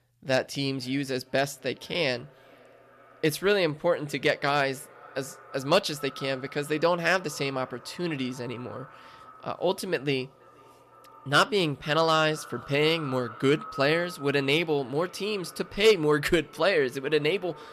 that teams use as best they can... It's really important to get guys as as much as they can because they don't have the same opportunities anymore. Uh, ultimately, not being penalized for paying more good players would enable more teams to pay more good players. It would enable